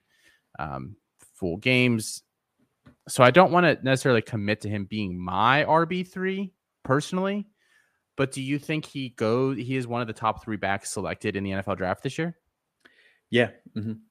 um full games. So I don't want to necessarily commit to him being my RB3 personally. But do you think he go? He is one of the top three backs selected in the NFL draft this year. Yeah, mm-hmm.